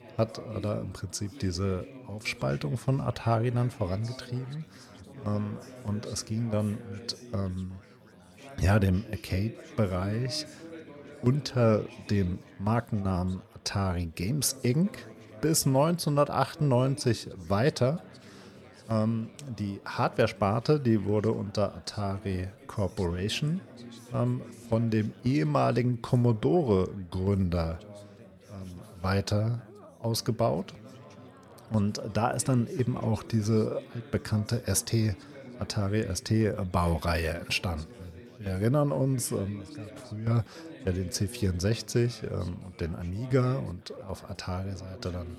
hat da im Prinzip diese Aufspaltung von Atari dann vorangetrieben. Ähm, und es ging dann mit ähm, ja, dem Arcade-Bereich unter dem Markennamen Atari Games Inc. bis 1998 weiter. Ähm, die Hardware-Sparte, die wurde unter Atari Corporation ähm, von dem ehemaligen Commodore-Gründer ähm, weiter. Ausgebaut. Und da ist dann eben auch diese altbekannte ST Atari ST Baureihe entstanden. Wir erinnern uns, es gab früher ja den C64 und den Amiga und auf Atari Seite dann